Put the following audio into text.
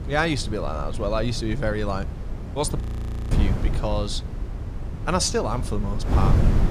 Yeah, I used to be like that as well. I used to be very like, what's the few? Because, and I still am for the most part.